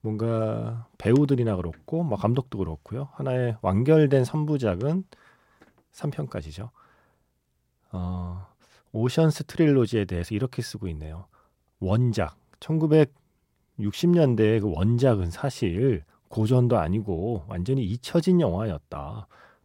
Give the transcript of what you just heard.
뭔가 배우들이나 그렇고 뭐 감독도 그렇고요. 하나의 완결된 3부작은 3편까지죠. 어, 오션스 트릴로지에 대해서 이렇게 쓰고 있네요. 원작. 1960년대의 그 원작은 사실 고전도 아니고 완전히 잊혀진 영화였다.